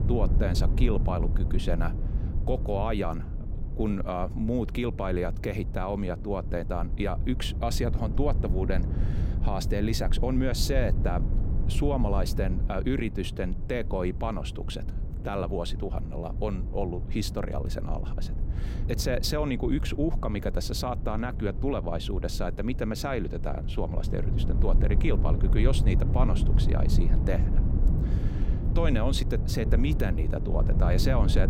tuotteensa kilpailukykyisenä koko ajan, kun muut kilpailijat kehittää omia tuotteitaan. Ja yksi asia tuohon tuottavuuden haasteen lisäksi on myös se, että suomalaisten yritysten TKI-panostukset tällä vuosituhannella on ollut historiallisen alhaiset. Et se, se, on niinku yksi uhka, mikä tässä saattaa näkyä tulevaisuudessa, että miten me säilytetään suomalaisten yritysten tuotteiden kilpailukyky, jos niitä panostuksia ei siihen tehdä. Toinen on sitten se, että miten niitä tuotetaan ja se on se